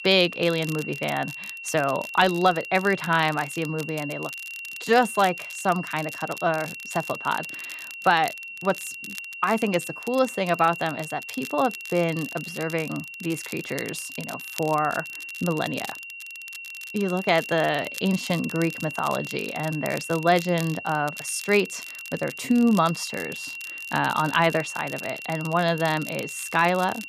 big alien movie fan, so I love it every time I see a movie and they look just like some kind of cephalopod. But what's I think is the coolest thing about them is that people have been observing these creatures, you know, for millennia. You look at the ancient Greek mythology, and there's the legend of a strait where there are two monsters uh, on either side of it. And one of them is Scylla,